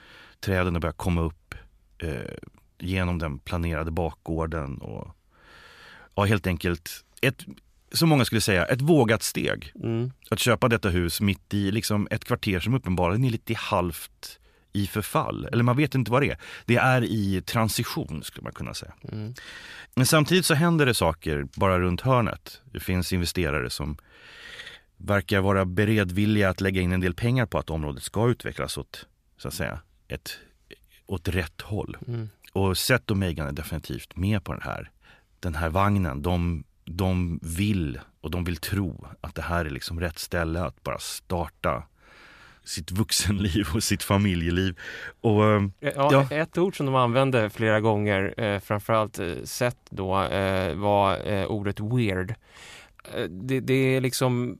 träden börjar komma upp eh, genom den planerade bakgården och ja, helt enkelt. ett som många skulle säga, ett vågat steg. Mm. Att köpa detta hus mitt i liksom ett kvarter som uppenbarligen är lite halvt i förfall. Eller man vet inte vad det är. Det är i transition skulle man kunna säga. Mm. Men samtidigt så händer det saker bara runt hörnet. Det finns investerare som verkar vara beredvilliga att lägga in en del pengar på att området ska utvecklas åt, så att säga, ett, åt rätt håll. Mm. Och sett och Megan är definitivt med på den här, den här vagnen. De de vill och de vill tro att det här är liksom rätt ställe att bara starta sitt vuxenliv och sitt familjeliv. Och, ja. Ja, ett ord som de använde flera gånger, framförallt sett då, var ordet weird. Det, det är liksom